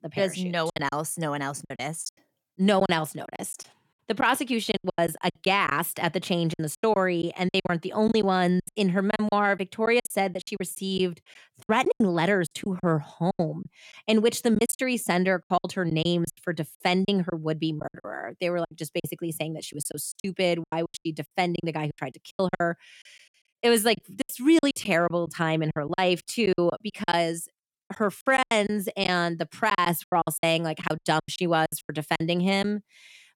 the parachute. Because no one else, no one else noticed. No one else noticed. The prosecution was aghast at the change in the story, and they weren't the only ones. In her memoir, Victoria said that she received threatening letters to her home, in which the mystery sender called her names for defending her would-be murderer. They were like just basically saying that she was so stupid. Why was she defending the guy who tried to kill her? it was like this really terrible time in her life too because her friends and the press were all saying like how dumb she was for defending him